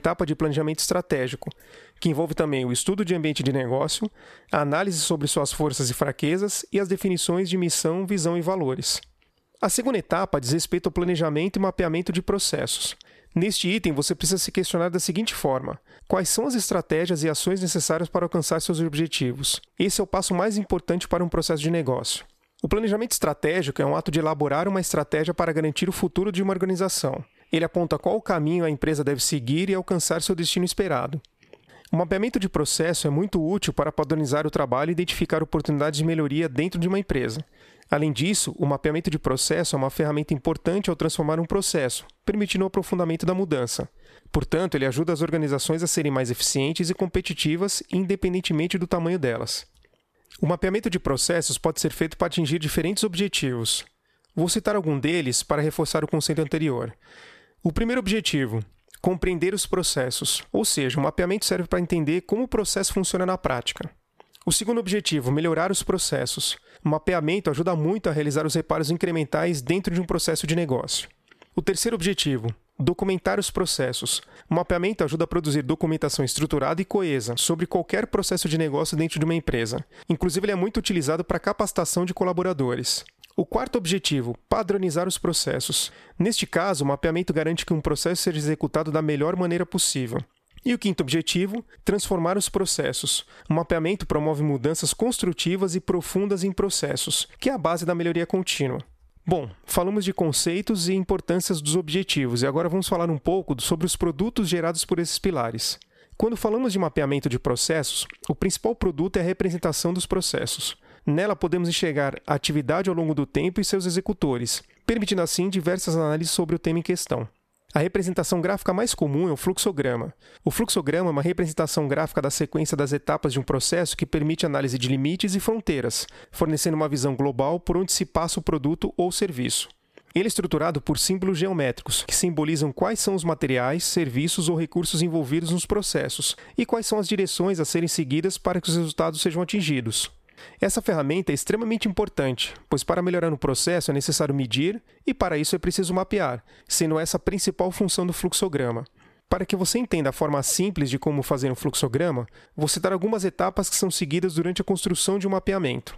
de planejamento estratégico, que envolve também o estudo de ambiente de negócio, a análise sobre suas forças e fraquezas e as definições de missão, visão e valores. A segunda etapa diz respeito ao planejamento e mapeamento de processos. Neste item você precisa se questionar da seguinte forma. Quais são as estratégias e ações necessárias para alcançar seus objetivos? Esse é o passo mais importante para um processo de negócio. O planejamento estratégico é um ato de elaborar uma estratégia para garantir o futuro de uma organização. Ele aponta qual caminho a empresa deve seguir e alcançar seu destino esperado. O mapeamento de processo é muito útil para padronizar o trabalho e identificar oportunidades de melhoria dentro de uma empresa. Além disso, o mapeamento de processo é uma ferramenta importante ao transformar um processo, permitindo o um aprofundamento da mudança. Portanto, ele ajuda as organizações a serem mais eficientes e competitivas, independentemente do tamanho delas. O mapeamento de processos pode ser feito para atingir diferentes objetivos. Vou citar algum deles para reforçar o conceito anterior. O primeiro objetivo compreender os processos. Ou seja, o mapeamento serve para entender como o processo funciona na prática. O segundo objetivo melhorar os processos. O mapeamento ajuda muito a realizar os reparos incrementais dentro de um processo de negócio. O terceiro objetivo Documentar os processos. O mapeamento ajuda a produzir documentação estruturada e coesa sobre qualquer processo de negócio dentro de uma empresa. Inclusive, ele é muito utilizado para a capacitação de colaboradores. O quarto objetivo padronizar os processos. Neste caso, o mapeamento garante que um processo seja executado da melhor maneira possível. E o quinto objetivo transformar os processos. O mapeamento promove mudanças construtivas e profundas em processos que é a base da melhoria contínua. Bom, falamos de conceitos e importâncias dos objetivos e agora vamos falar um pouco sobre os produtos gerados por esses pilares. Quando falamos de mapeamento de processos, o principal produto é a representação dos processos. Nela podemos enxergar a atividade ao longo do tempo e seus executores, permitindo assim diversas análises sobre o tema em questão. A representação gráfica mais comum é o fluxograma o fluxograma é uma representação gráfica da sequência das etapas de um processo que permite análise de limites e fronteiras, fornecendo uma visão global por onde se passa o produto ou o serviço. Ele é estruturado por símbolos geométricos, que simbolizam quais são os materiais, serviços ou recursos envolvidos nos processos e quais são as direções a serem seguidas para que os resultados sejam atingidos. Essa ferramenta é extremamente importante, pois para melhorar o processo é necessário medir e para isso é preciso mapear, sendo essa a principal função do fluxograma. Para que você entenda a forma simples de como fazer um fluxograma, vou citar algumas etapas que são seguidas durante a construção de um mapeamento.